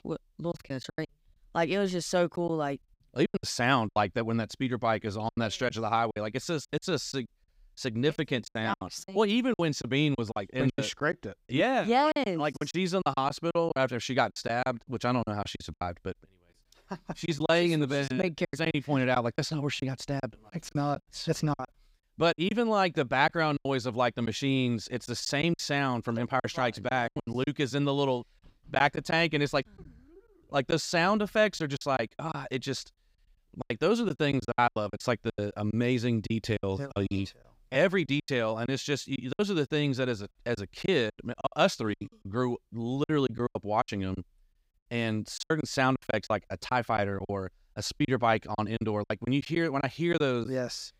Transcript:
well, cats, right? Like it was just so cool, like even the sound, like that when that speeder bike is on that stretch of the highway, like it's a, it's a sig- significant it's sound. Same. Well, even when Sabine was like in when she the, scraped it, yeah, yes, like when she's in the hospital after she got stabbed, which I don't know how she survived, but anyways, she's laying in the bed. She's a main Sandy she pointed out, like that's not where she got stabbed. Like, it's not. It's not. But, even like the background noise of like the machines, it's the same sound from Empire Strikes Back when Luke is in the little back of the tank, and it's like like those sound effects are just like, ah, uh, it just like those are the things that I love. It's like the amazing details I mean, detail every detail, and it's just those are the things that as a as a kid, I mean, us three grew literally grew up watching them, and certain sound effects, like a tie fighter or a speeder bike on indoor, like when you hear when I hear those, yes